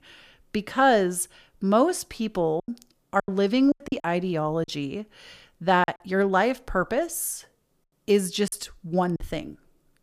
because most people are living with the ideology that your life purpose is just one thing